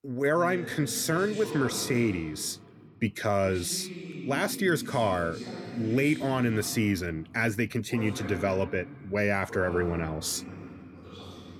Where I'm concerned with Mercedes because last year's car, late on in the season, as they continued to develop it way after everyone else,